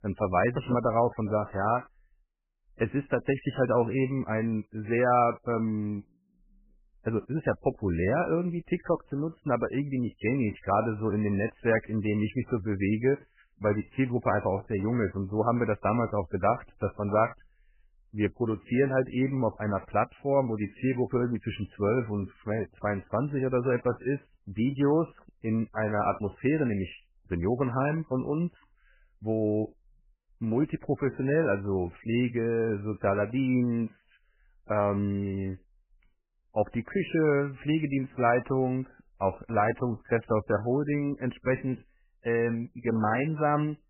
Dann verweise das ich immer darauf und sage ja. Es ist tatsächlich halt auch eben ein sehr... Ähm, also es ist es ja populär, irgendwie TikTok zu nutzen, aber irgendwie nicht gängig, gerade so in dem Netzwerk, in dem ich mich so bewege, weil die Zielgruppe einfach auch sehr jung ist. Und so haben wir das damals auch gedacht, dass man sagt, wir produzieren halt eben auf einer Plattform, wo die Zielgruppe irgendwie zwischen 12 und 22 oder so etwas ist, Videos in einer Atmosphäre, nämlich Seniorenheim von uns, wo multiprofessionell, also Pflege, sozialer Dienst. Ähm, auch die Küche, Pflegedienstleitung, auch Leitungskräfte aus der Holding entsprechend ähm, gemeinsam